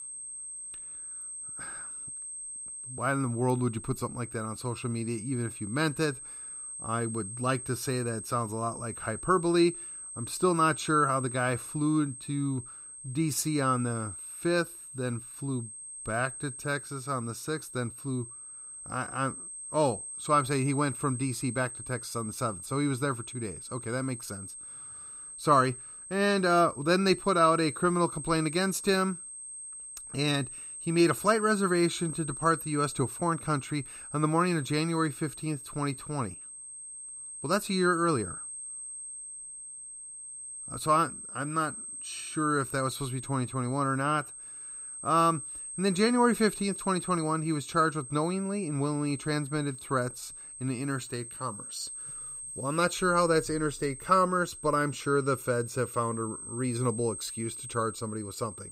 why in the world would you put something like that on social media even if you meant it i would like to say that it sounds a lot like hyperbole i'm still not sure how the guy flew into d.c. on the 5th then flew back to texas on the 6th then flew I'm I, oh so i'm saying he went from d.c. back to texas on the 7th so he was there for two days okay that makes sense sorry and uh, then they put out a criminal complaint against him and he made a flight reservation to depart the u s to a foreign country on the morning of january fifteenth twenty twenty well that's a year earlier so i i'm not sure if that was supposed to be twenty twenty one or not um, and then january fifteenth twenty twenty one he was charged with knowingly and willingly transmitted threats in the interstate commerce well i'm not sure how that's interstate commerce but i'm sure the feds have found a reasonable excuse to charge somebody with